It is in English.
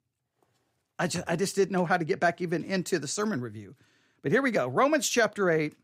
i just, I just didn't know how to get back even into the sermon review but here we go romans chapter 8